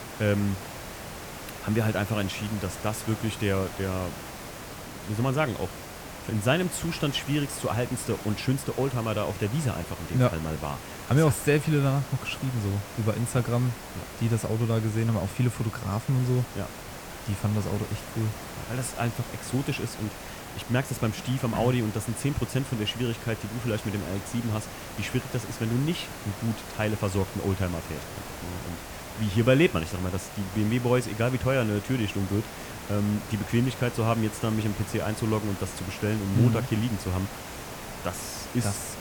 haben wir halt einfach entschieden, dass das wirklich der, der, wie soll man sagen, auch in seinem Zustand schwierigst zu erhaltenste und schönste Oldtimer da auf der Wiese, einfach in dem ja. Fall mal war. Haben ja auch sehr viele danach noch geschrieben, so über Instagram, ja. die das Auto da gesehen haben, auch viele Fotografen und so. Ja. Die fanden das Auto echt cool. Ja, weil das einfach exotisch ist und ich merke das beim Stief am Audi und das sind 10% von der Schwierigkeit, die du vielleicht mit dem RX7 hast, wie schwierig das ist, wenn du nicht einen gut teileversorgten Oldtimer fährst, einfach nur. Ne? Und wie hierbei lebt man. Ich sage mal, dass die BMW-Boys, egal wie teuer eine Türdichtung wird, ähm, die Bequemlichkeit zu haben, jetzt da mich im PC einzuloggen und das zu bestellen und mhm. Montag hier liegen zu haben, das ist das